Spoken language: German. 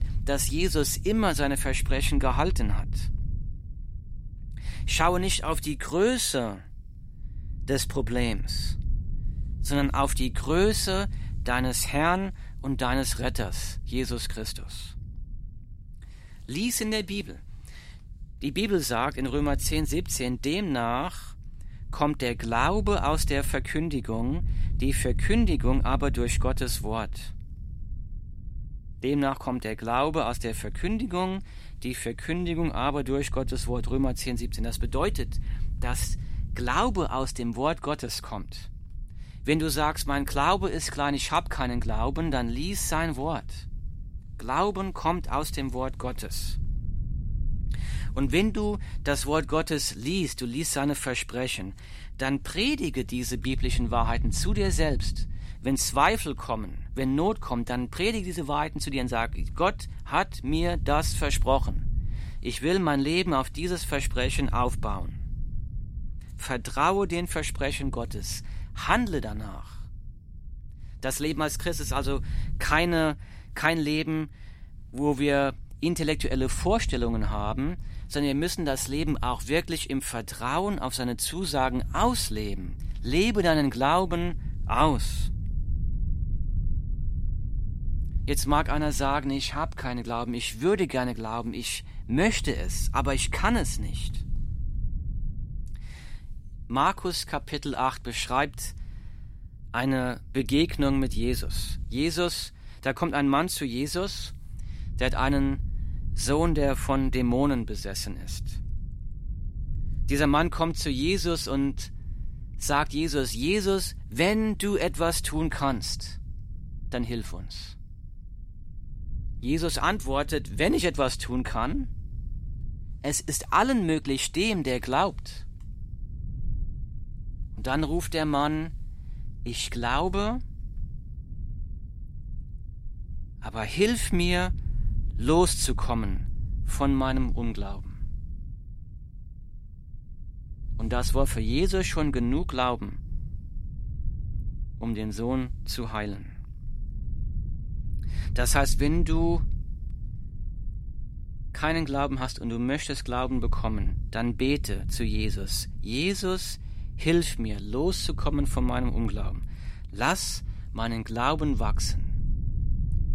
dass Jesus immer seine Versprechen gehalten hat. Schaue nicht auf die Größe des Problems. Sondern auf die Größe deines Herrn und deines Retters, Jesus Christus. Lies in der Bibel. Die Bibel sagt in Römer 10, 17: Demnach kommt der Glaube aus der Verkündigung, die Verkündigung aber durch Gottes Wort. Demnach kommt der Glaube aus der Verkündigung, die Verkündigung aber durch Gottes Wort. Römer 1017. Das bedeutet, dass Glaube aus dem Wort Gottes kommt. Wenn du sagst, mein Glaube ist klein, ich habe keinen Glauben, dann lies sein Wort. Glauben kommt aus dem Wort Gottes. Und wenn du das Wort Gottes liest, du liest seine Versprechen, dann predige diese biblischen Wahrheiten zu dir selbst. Wenn Zweifel kommen, wenn Not kommt, dann predige diese Wahrheiten zu dir und sag, Gott hat mir das versprochen. Ich will mein Leben auf dieses Versprechen aufbauen. Vertraue den Versprechen Gottes, handle danach. Das Leben als Christ ist also keine, kein Leben, wo wir intellektuelle Vorstellungen haben, sondern wir müssen das Leben auch wirklich im Vertrauen auf seine Zusagen ausleben. Lebe deinen Glauben aus. Jetzt mag einer sagen: Ich habe keine Glauben, ich würde gerne glauben, ich möchte es, aber ich kann es nicht. Markus Kapitel 8 beschreibt eine Begegnung mit Jesus. Jesus, da kommt ein Mann zu Jesus, der hat einen Sohn, der von Dämonen besessen ist. Dieser Mann kommt zu Jesus und sagt: "Jesus, Jesus, wenn du etwas tun kannst, dann hilf uns." Jesus antwortet: "Wenn ich etwas tun kann, es ist allen möglich, dem der glaubt." und dann ruft der mann ich glaube aber hilf mir loszukommen von meinem unglauben und das war für jesus schon genug glauben um den sohn zu heilen das heißt wenn du keinen glauben hast und du möchtest glauben bekommen dann bete zu jesus jesus Hilf mir, loszukommen von meinem Unglauben. Lass meinen Glauben wachsen.